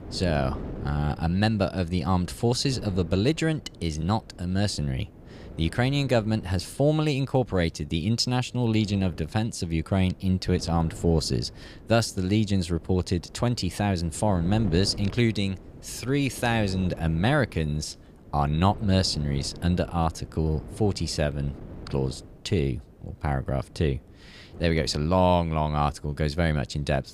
So, uh, a member of the armed forces of a belligerent is not a mercenary. The Ukrainian government has formally incorporated the International Legion of Defense of Ukraine into its armed forces. Thus, the legions reported 20,000 foreign members, including 3,000 Americans, are not mercenaries under Article 47, Clause 2 or Paragraph 2. There we go it's a long long article it goes very much in depth